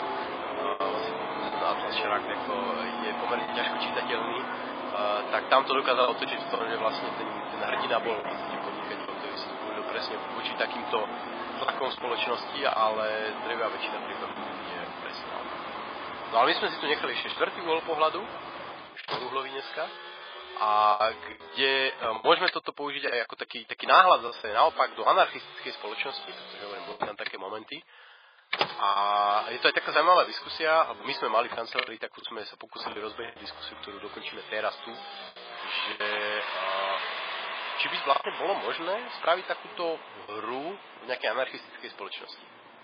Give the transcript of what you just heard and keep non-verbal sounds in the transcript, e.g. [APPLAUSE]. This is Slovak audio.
[SÚDŇUJEM] uh, Hoci ten Atlas šrak je pomerne ťažko čitateľný, uh, tak tam to dokázal otočiť v tom, že vlastne ten, ten hrdina bol v podstate podnikateľ, ktorý sa zbúril presne voči takýmto tlakom v spoločnosti, ale drevia väčšina príbehov je presne naopak. No ale my sme si tu nechali ešte štvrtý uhol pohľadu, sme štvorúhloví dneska, a kde e, môžeme toto použiť aj ako taký, taký, náhľad zase naopak do anarchistickej spoločnosti, pretože hovorím, boli tam také momenty. A je to aj taká zaujímavá diskusia, alebo my sme mali v kancelárii, takú sme sa pokusili rozbehnúť diskusiu, ktorú dokončíme teraz tu, že e, či by vlastne bolo možné spraviť takúto hru v nejakej anarchistickej spoločnosti?